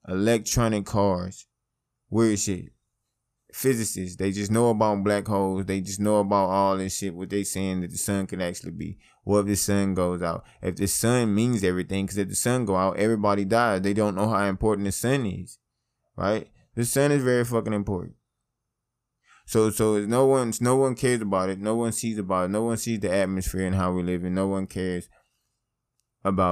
Electronic cars. Weird shit physicists they just know about black holes they just know about all this shit what they saying that the sun could actually be what if the sun goes out if the sun means everything because if the sun go out everybody dies they don't know how important the sun is right the sun is very fucking important so so no one's no one cares about it no one sees about it no one sees the atmosphere and how we live and no one cares